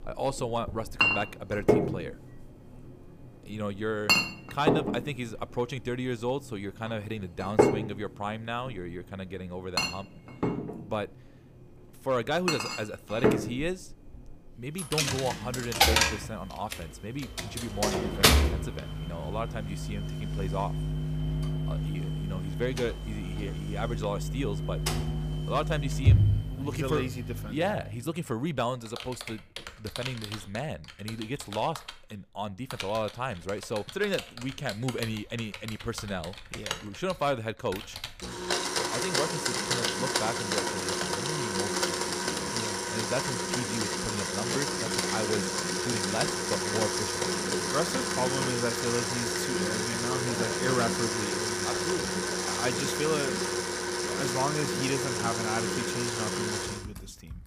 I also want Russ to come back a better team player. You know, you're kind of—I think he's approaching thirty years old, so you're kind of hitting the downswing of your prime now. You're you're kind of getting over that hump, but for a guy who's as, as athletic as he is, maybe don't go one hundred and thirty percent on offense. Maybe contribute more on the def- defensive end. You know, a lot of times you see him taking plays off. Uh, you, you know, he's very good. At, he, he he averages a lot of steals, but. A lot of times you see him looking he's a for easy defense. Yeah, he's looking for rebounds as opposed to defending his man and he gets lost on on defense a lot of times, right? So, considering that we can't move any any any personnel, yeah, we shouldn't fire the head coach. I think Russ needs to kind of look back and be like, "Okay, hey, listen, when were we most successful this season?" Yeah, And that's when PG was putting up numbers and that's when I was shooting less but more efficient. Russ's problem is I feel like he's too arrogant now. Yeah. He's like irreparably arrogant. Absolutely. Now. I just feel a as long as he doesn't have an attitude change, nothing will change with this team.